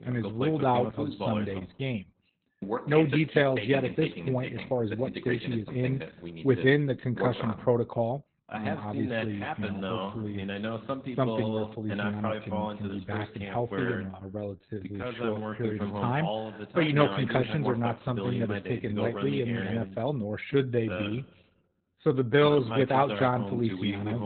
and is ruled out of Sunday's game. No details yet at this point as far as what stage he is in within the concussion protocol. Um, obviously, you know, hopefully it's something where Feliciano can can be back and healthy in a, a relatively short period of time but you know concussions are not something that is taken lightly in the NFL nor should they be so the bills without John Feliciano